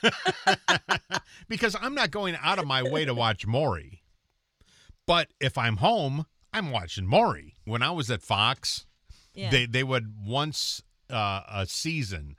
because I'm not going out of my way to watch Maury, but if I'm home, I'm watching Maury. When I was at Fox, yeah. they they would once uh, a season